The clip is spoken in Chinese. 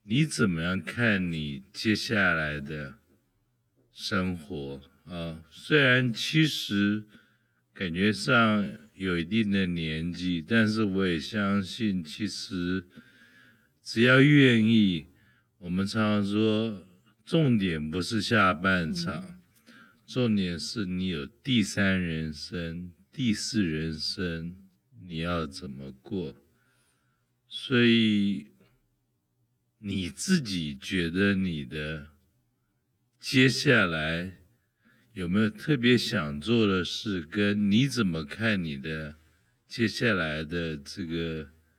你怎么样看你接下来的生活啊？虽然其实感觉上有一定的年纪，但是我也相信，其实只要愿意，我们常常说，重点不是下半场、嗯，重点是你有第三人生、第四人生。你要怎么过？所以你自己觉得你的接下来有没有特别想做的事？跟你怎么看你的接下来的这个